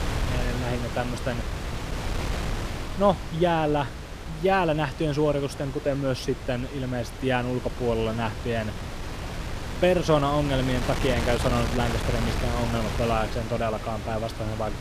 eh, lähinnä tämmöisten no, jäällä, jäällä, nähtyjen suoritusten, kuten myös sitten ilmeisesti jään ulkopuolella nähtyjen persoona-ongelmien takia enkä sanonut että miskään ongelma pelaajaksi, en todellakaan päinvastoin